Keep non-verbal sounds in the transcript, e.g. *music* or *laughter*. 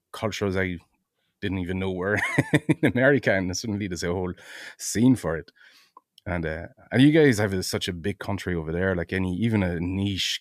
cultures I didn't even know were *laughs* in America. And suddenly there's a whole scene for it. And, uh, and you guys have a, such a big country over there, like any, even a niche